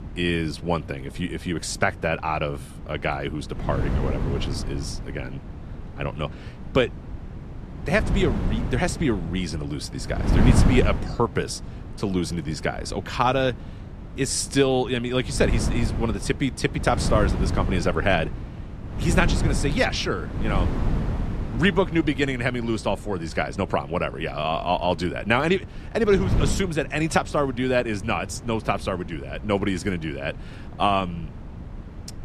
is one thing if you if you expect that out of a guy who's departing or whatever which is is again i don't know they have to be a re- there has to be a reason to lose to these guys. There needs to be a purpose to losing to these guys. Okada is still, I mean, like you said, he's he's one of the tippy, tippy top stars that this company has ever had. He's not just gonna say, yeah, sure, you know, rebook New Beginning and have me lose to all four of these guys. No problem. Whatever. Yeah, I'll, I'll do that. Now, any anybody who assumes that any top star would do that is nuts. No top star would do that. Nobody is gonna do that. Um,